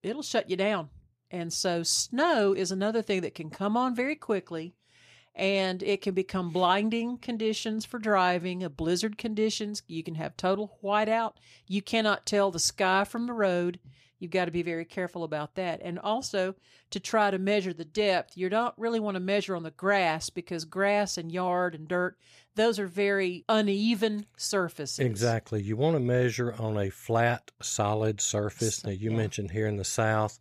it'll shut you down, and so snow is another thing that can come on very quickly, and it can become blinding conditions for driving, a blizzard conditions. You can have total whiteout; you cannot tell the sky from the road you've got to be very careful about that and also to try to measure the depth you don't really want to measure on the grass because grass and yard and dirt those are very uneven surfaces exactly you want to measure on a flat solid surface so, now you yeah. mentioned here in the south